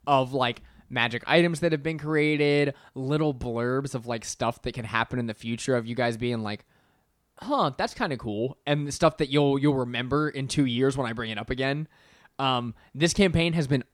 of like magic items that have been created, little blurbs of like stuff that can happen in the future of you guys being like, "Huh, that's kind of cool." And the stuff that you'll you'll remember in 2 years when I bring it up again. Um, this campaign has been